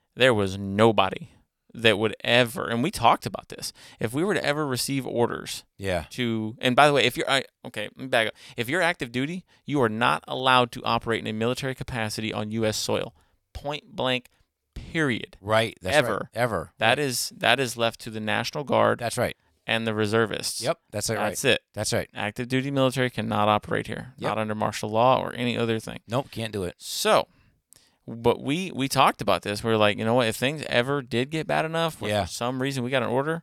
there was nobody. That would ever, and we talked about this. If we were to ever receive orders, yeah. To and by the way, if you're, I okay, let me back up. If you're active duty, you are not allowed to operate in a military capacity on U.S. soil, point blank, period. Right. That's ever. right. Ever. Ever. That right. is. That is left to the National Guard. That's right. And the reservists. Yep. That's right. That's it. That's right. Active duty military cannot operate here. Yep. Not under martial law or any other thing. Nope. Can't do it. So but we we talked about this we we're like you know what if things ever did get bad enough yeah. for some reason we got an order